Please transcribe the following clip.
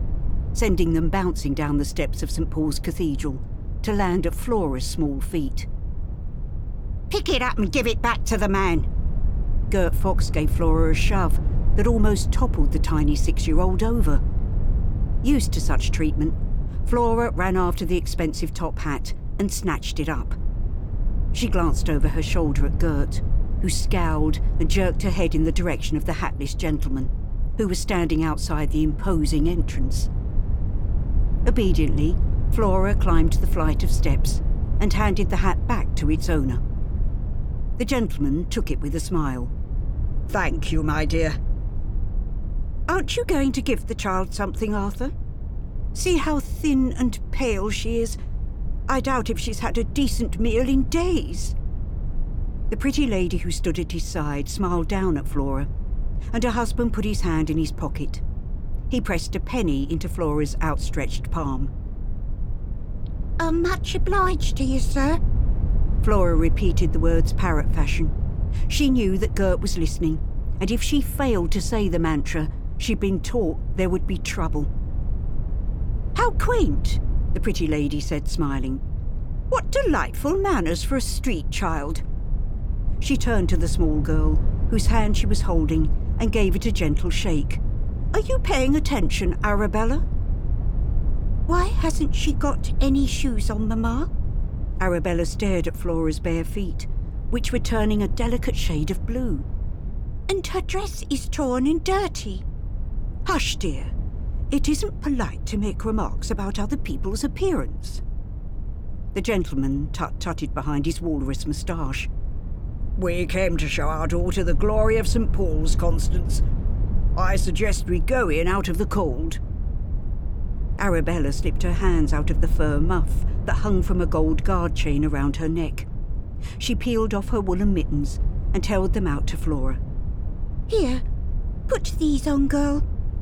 sending them bouncing down the steps of St Paul's Cathedral to land at Flora's small feet. Pick it up and give it back to the man! Gert Fox gave Flora a shove that almost toppled the tiny six year old over. Used to such treatment, Flora ran after the expensive top hat and snatched it up. She glanced over her shoulder at Gert, who scowled and jerked her head in the direction of the hatless gentleman who was standing outside the imposing entrance. Obediently, Flora climbed the flight of steps and handed the hat back to its owner. The gentleman took it with a smile. Thank you, my dear. Aren't you going to give the child something, Arthur? See how thin and pale she is. I doubt if she's had a decent meal in days. The pretty lady who stood at his side smiled down at Flora, and her husband put his hand in his pocket. He pressed a penny into Flora's outstretched palm. I'm much obliged to you, sir. Flora repeated the words parrot fashion. She knew that Gert was listening, and if she failed to say the mantra, she'd been taught there would be trouble. How quaint! the pretty lady said, smiling. What delightful manners for a street child! She turned to the small girl, whose hand she was holding, and gave it a gentle shake. Are you paying attention, Arabella? Why hasn't she got any shoes on, Mamma? Arabella stared at Flora's bare feet, which were turning a delicate shade of blue. And her dress is torn and dirty. Hush, dear. It isn't polite to make remarks about other people's appearance. The gentleman tut tutted behind his walrus moustache. We came to show our daughter the glory of St. Paul's, Constance. I suggest we go in out of the cold. Arabella slipped her hands out of the fur muff that hung from a gold guard chain around her neck. She peeled off her woollen mittens and held them out to Flora. Here, put these on, girl